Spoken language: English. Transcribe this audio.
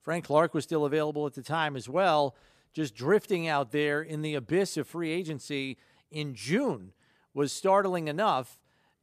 frank clark was still available at the time as well, just drifting out there in the abyss of free agency in june, was startling enough.